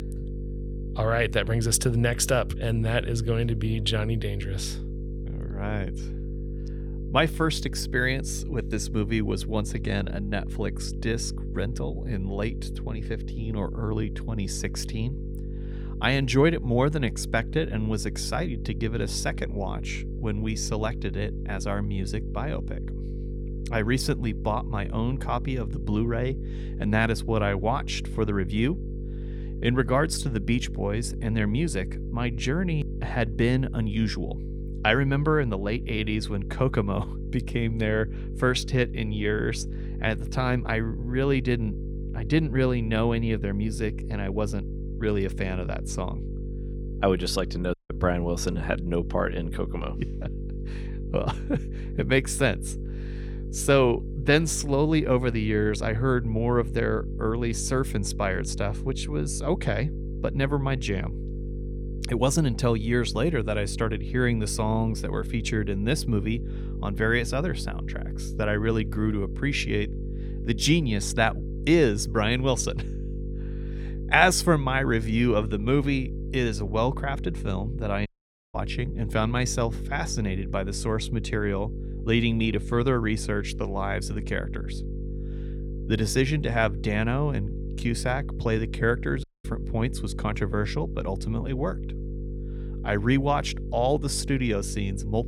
all right, that brings us to the next up, and that is going to be Johnny Dangerous. All right. My first experience with this movie was once again a Netflix disc rental in late 2015 or early 2016. I enjoyed it more than expected and was excited to give it a second watch when we selected it as our music biopic. I recently bought my own copy of the Blu ray, and that is what I watched for the review in regards to the beach boys and their music my journey had been unusual i remember in the late 80s when kokomo became their first hit in years and at the time i really didn't i didn't really know any of their music and i wasn't really a fan of that song. i would just like to note that brian wilson had no part in kokomo yeah. well it makes sense. So then, slowly over the years, I heard more of their early surf inspired stuff, which was okay, but never my jam. It wasn't until years later that I started hearing the songs that were featured in this movie on various other soundtracks that I really grew to appreciate the genius that is Brian Wilson. As for my review of the movie, it is a well crafted film that I watching and found myself fascinated by the source material. Leading me to further research the lives of the characters. The decision to have Dano and Cusack play the characters different points was controversial, but ultimately worked. I rewatched all the studio scenes